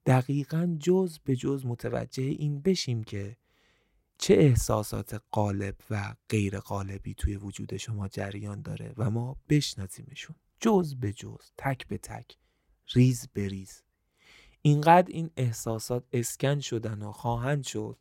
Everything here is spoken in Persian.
دقیقا جز به جز متوجه این بشیم که چه احساسات قالب و غیر قالبی توی وجود شما جریان داره و ما بشناسیمشون جز به جز تک به تک ریز به ریز اینقدر این احساسات اسکن شدن و خواهند شد